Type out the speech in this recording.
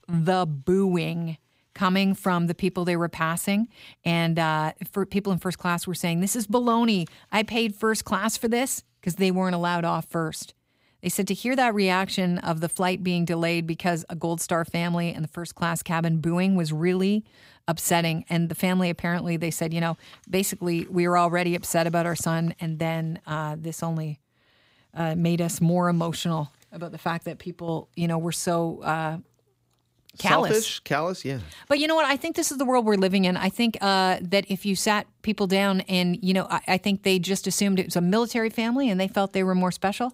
the booing coming from the people they were passing and uh, for people in first class were saying this is baloney I paid first class for this because they weren't allowed off first they said to hear that reaction of the flight being delayed because a gold star family and the first class cabin booing was really upsetting and the family apparently they said you know basically we were already upset about our son and then uh, this only uh, made us more emotional about the fact that people you know were so uh callous Selfish, callous yeah but you know what i think this is the world we're living in i think uh, that if you sat people down and you know I, I think they just assumed it was a military family and they felt they were more special